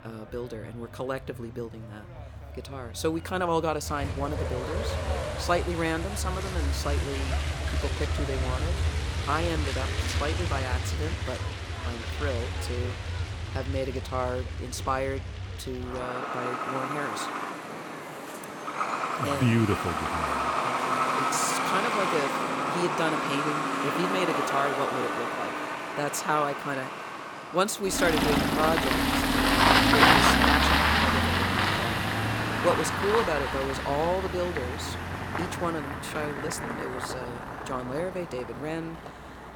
builder and we're collectively building that guitar so we kind of all got assigned one of the builders slightly random some of them and slightly people picked who they wanted i ended up slightly by accident but i'm thrilled to have made a guitar inspired to uh, by lauren harris a and, beautiful guitar. Thank you. It's kind of like if he had done a painting. If he'd made a guitar, what would it look like? That's how I kind of. Once we started doing the project, um, it was actually more difficult than I thought. What was cool about it, though, was all the builders, each one of them, shall I list them? It was uh, John Larvey, David Wren,